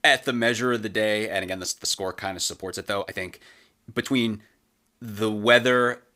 at the measure of the day, and again, this, the score kind of supports it, though. I think between the weather